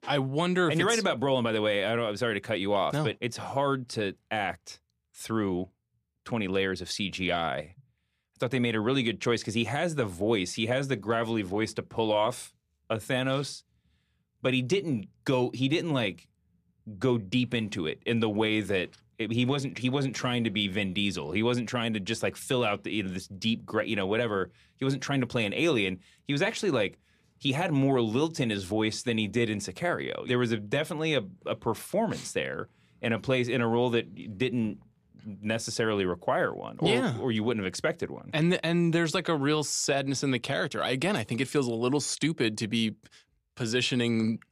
I wonder if and you're it's... right about Brolin, by the way. I don't I'm sorry to cut you off, no. but it's hard to act through twenty layers of CGI. I thought they made a really good choice because he has the voice. He has the gravelly voice to pull off a Thanos, but he didn't go he didn't like go deep into it in the way that it, he wasn't he wasn't trying to be Vin Diesel. He wasn't trying to just like fill out the you know, this deep you know, whatever. He wasn't trying to play an alien. He was actually like he had more lilt in his voice than he did in Sicario. There was a, definitely a, a performance there in a place, in a role that didn't necessarily require one or, yeah. or you wouldn't have expected one. And and there's like a real sadness in the character. I, again, I think it feels a little stupid to be positioning